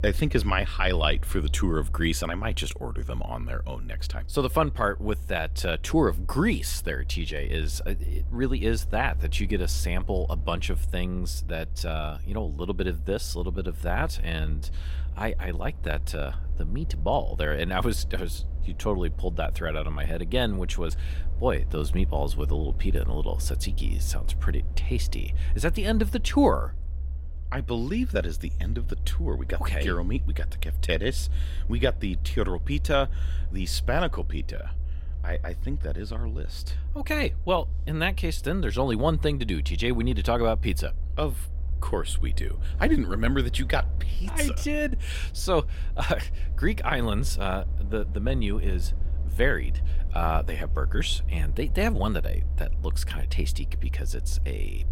I think is my highlight for the tour of Greece, and I might just order them on their own next time. So, the fun part with that uh, tour of Greece there, TJ, is it really is that that you get a sample, a bunch of things that, uh, you know, a little bit of this, a little bit of that. And I I like that uh, the meatball there. And I was, I was, you totally pulled that thread out of my head again, which was, boy, those meatballs with a little pita and a little tzatziki sounds pretty tasty. Is that the end of the tour? I believe that is the end of the tour. We got okay. the Gyro meat, we got the Kefteris, we got the Tiropita, the Spanakopita. I, I think that is our list. Okay. Well, in that case, then, there's only one thing to do, TJ. We need to talk about pizza. Of course, we do. I didn't remember that you got pizza. I did. So, uh, Greek islands, uh, the, the menu is. Varied. Uh, they have burgers, and they, they have one that I that looks kind of tasty because it's a